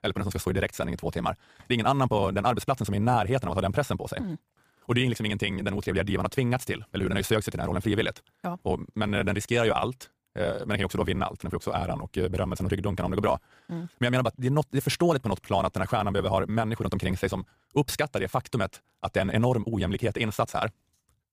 eller på den som ska stå i direktsändning i två timmar. Det är ingen annan på den arbetsplatsen som är i närheten av att ha den pressen på sig. Mm. Och det är liksom ingenting den otrevliga divan har tvingats till, eller hur? den har ju sökt sig till den rollen frivilligt. Ja. Och, men den riskerar ju allt, men den kan ju också då vinna allt, den får ju också äran och berömmelsen och ryggdunkan om det går bra. Mm. Men jag menar bara att det är, något, det är förståeligt på något plan att den här stjärnan behöver ha människor runt omkring sig som uppskattar det faktumet att det är en enorm ojämlikhet i insats här.